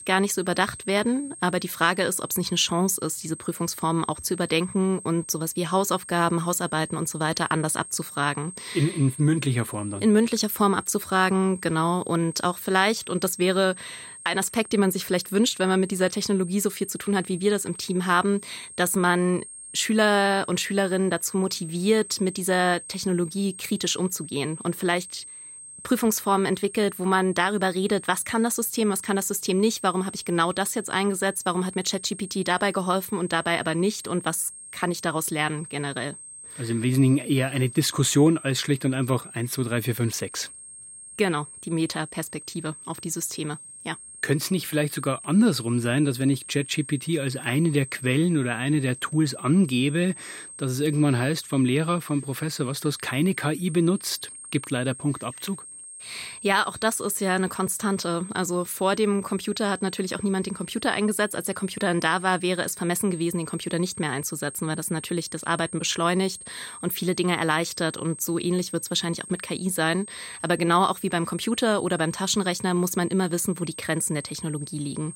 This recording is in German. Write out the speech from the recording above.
gar nicht so überdacht werden, aber die Frage ist, ob es nicht eine Chance ist, diese Prüfungsformen auch zu überdenken und sowas wie Hausaufgaben, Hausarbeiten und so weiter anders abzufragen. In, in mündlicher Form dann? In mündlicher Form abzufragen, genau. Und auch vielleicht, und das das wäre ein Aspekt, den man sich vielleicht wünscht, wenn man mit dieser Technologie so viel zu tun hat, wie wir das im Team haben, dass man Schüler und Schülerinnen dazu motiviert, mit dieser Technologie kritisch umzugehen und vielleicht Prüfungsformen entwickelt, wo man darüber redet, was kann das System, was kann das System nicht, warum habe ich genau das jetzt eingesetzt, warum hat mir ChatGPT dabei geholfen und dabei aber nicht und was kann ich daraus lernen generell. Also im Wesentlichen eher eine Diskussion als schlicht und einfach 1, 2, 3, 4, 5, 6. Genau die Meta-Perspektive auf die Systeme. Ja. Könnte es nicht vielleicht sogar andersrum sein, dass wenn ich ChatGPT als eine der Quellen oder eine der Tools angebe, dass es irgendwann heißt vom Lehrer, vom Professor, was du keine KI benutzt, gibt leider Punktabzug? Ja, auch das ist ja eine Konstante. Also vor dem Computer hat natürlich auch niemand den Computer eingesetzt. Als der Computer dann da war, wäre es vermessen gewesen, den Computer nicht mehr einzusetzen, weil das natürlich das Arbeiten beschleunigt und viele Dinge erleichtert. Und so ähnlich wird es wahrscheinlich auch mit KI sein. Aber genau auch wie beim Computer oder beim Taschenrechner muss man immer wissen, wo die Grenzen der Technologie liegen.